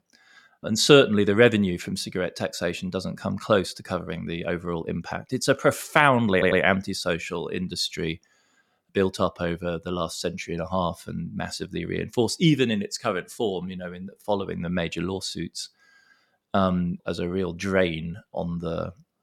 And certainly, the revenue from cigarette taxation doesn't come close to covering the overall impact. It's a profoundly antisocial industry, built up over the last century and a half, and massively reinforced, even in its current form. You know, in following the major lawsuits, um, as a real drain on the,